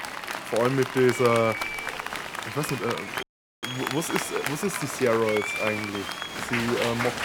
vor allem mit dieser, ich weiß nicht, äh, w- was ist, was ist die Ceroids eigentlich? Sie äh,